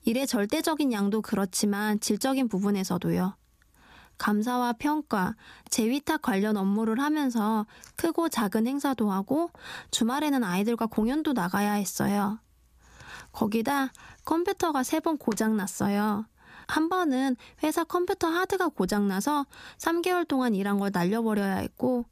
일의 절대적인 양도 그렇지만 질적인 부분에서도요. 감사와 평가, 재위탁 관련 업무를 하면서 크고 작은 행사도 하고 주말에는 아이들과 공연도 나가야 했어요. 거기다. 컴퓨터가 세번 고장났어요. 한 번은 회사 컴퓨터 하드가 고장나서 3개월 동안 일한 걸 날려버려야 했고,